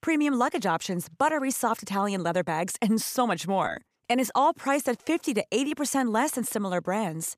premium luggage options, buttery soft Italian leather bags, and so much more. And is all priced at 50 to 80% less than similar brands.